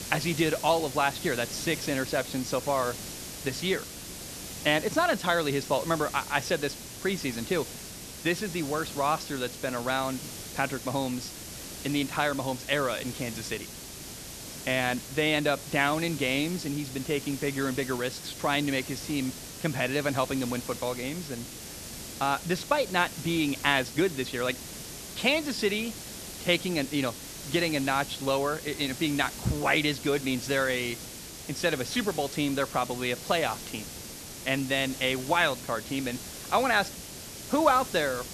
as he did all of last year that's six interceptions so far this year and it's not entirely his fault remember I-, I said this preseason too this is the worst roster that's been around patrick mahomes in the entire mahomes era in kansas city and they end up down in games and he's been taking bigger and bigger risks trying to make his team competitive and helping them win football games and uh, despite not being as good this year like kansas city taking a you know getting a notch lower it, it being not quite as good means they're a instead of a super bowl team they're probably a playoff team and then a wild card team and i want to ask who out there